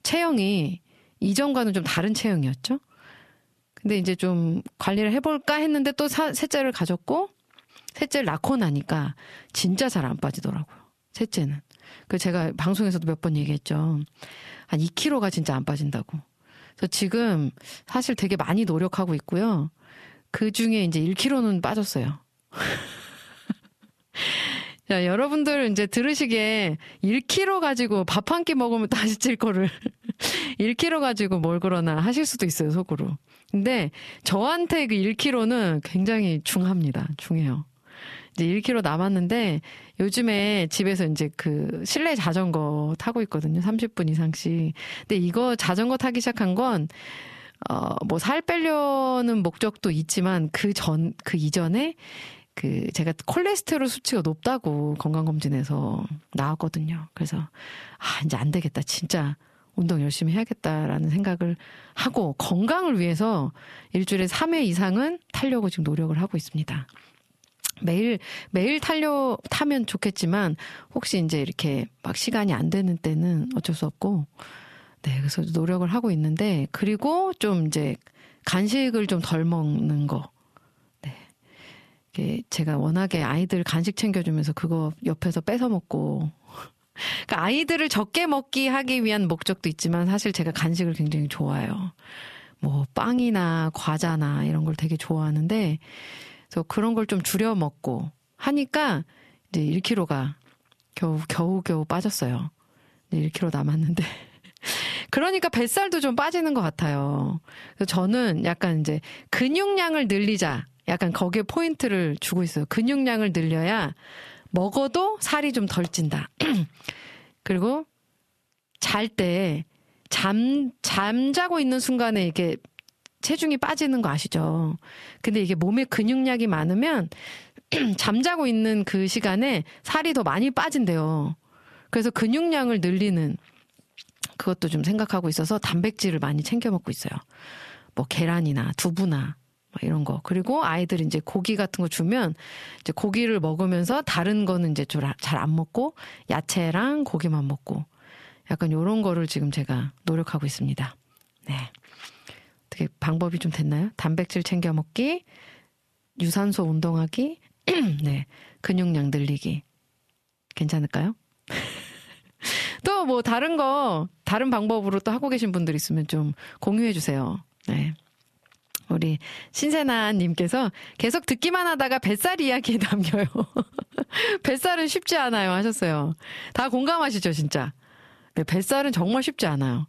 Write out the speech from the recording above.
체형이 이전과는 좀 다른 체형이었죠. 근데 이제 좀 관리를 해볼까 했는데 또 사, 셋째를 가졌고, 셋째를 낳고 나니까 진짜 잘안 빠지더라고요. 셋째는. 그래서 제가 방송에서도 몇번 얘기했죠. 한 2kg가 진짜 안 빠진다고. 그래서 지금 사실 되게 많이 노력하고 있고요. 그 중에 이제 1kg는 빠졌어요. 야, 여러분들 이제 들으시게 1kg 가지고 밥한끼 먹으면 다시 찔 거를. 1kg 가지고 뭘 그러나 하실 수도 있어요. 속으로. 근데, 저한테 그 1kg는 굉장히 중합니다. 중해요. 이제 1kg 남았는데, 요즘에 집에서 이제 그 실내 자전거 타고 있거든요. 30분 이상씩. 근데 이거 자전거 타기 시작한 건, 어, 뭐살 빼려는 목적도 있지만, 그 전, 그 이전에, 그, 제가 콜레스테롤 수치가 높다고 건강검진에서 나왔거든요. 그래서, 아, 이제 안 되겠다. 진짜 운동 열심히 해야겠다라는 생각을 하고, 건강을 위해서 일주일에 3회 이상은 타려고 지금 노력을 하고 있습니다. 매일, 매일 타려, 타면 좋겠지만, 혹시 이제 이렇게 막 시간이 안 되는 때는 어쩔 수 없고, 네, 그래서 노력을 하고 있는데, 그리고 좀 이제 간식을 좀덜 먹는 거. 네. 이게 제가 워낙에 아이들 간식 챙겨주면서 그거 옆에서 뺏어 먹고, 그러니까 아이들을 적게 먹기 하기 위한 목적도 있지만 사실 제가 간식을 굉장히 좋아요. 해뭐 빵이나 과자나 이런 걸 되게 좋아하는데, 그래서 그런 걸좀 줄여 먹고 하니까 이제 1kg가 겨우 겨우 겨우 빠졌어요. 이제 1kg 남았는데. 그러니까 뱃살도 좀 빠지는 것 같아요. 그래서 저는 약간 이제 근육량을 늘리자 약간 거기에 포인트를 주고 있어요. 근육량을 늘려야 먹어도 살이 좀덜 찐다. 그리고, 잘 때, 잠, 잠자고 있는 순간에 이렇게 체중이 빠지는 거 아시죠? 근데 이게 몸에 근육량이 많으면, 잠자고 있는 그 시간에 살이 더 많이 빠진대요. 그래서 근육량을 늘리는, 그것도 좀 생각하고 있어서 단백질을 많이 챙겨 먹고 있어요. 뭐, 계란이나 두부나 뭐 이런 거. 그리고 아이들 이제 고기 같은 거 주면, 고기를 먹으면서 다른 거는 이제잘안 먹고 야채랑 고기만 먹고 약간 이런 거를 지금 제가 노력하고 있습니다 네 되게 방법이 좀 됐나요 단백질 챙겨먹기 유산소 운동하기 네. 근육량 늘리기 괜찮을까요 또뭐 다른 거 다른 방법으로 또 하고 계신 분들 있으면 좀 공유해주세요 네. 우리 신세나님께서 계속 듣기만 하다가 뱃살 이야기에 남겨요. 뱃살은 쉽지 않아요 하셨어요. 다 공감하시죠, 진짜. 네, 뱃살은 정말 쉽지 않아요.